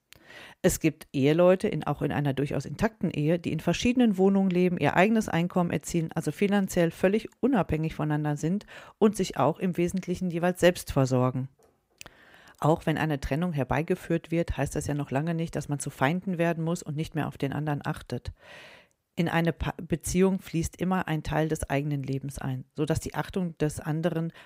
Es gibt Eheleute, in, auch in einer durchaus intakten Ehe, die in verschiedenen Wohnungen leben, ihr eigenes Einkommen erzielen, also finanziell völlig unabhängig voneinander sind und sich auch im Wesentlichen jeweils selbst versorgen. Auch wenn eine Trennung herbeigeführt wird, heißt das ja noch lange nicht, dass man zu Feinden werden muss und nicht mehr auf den anderen achtet. In eine pa- Beziehung fließt immer ein Teil des eigenen Lebens ein, sodass die Achtung des anderen